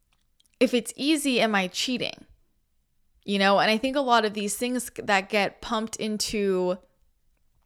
if it's easy am i cheating you know and i think a lot of these things that get pumped into